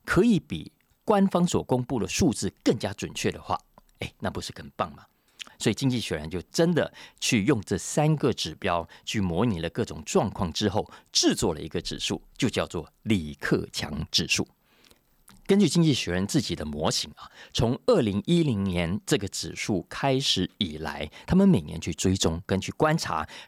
可以比官方所公布的数字更加准确的话，哎，那不是很棒吗？所以，经济学人就真的去用这三个指标去模拟了各种状况之后，制作了一个指数，就叫做李克强指数。根据经济学院自己的模型啊，从二零一零年这个指数开始以来，他们每年去追踪、跟去观察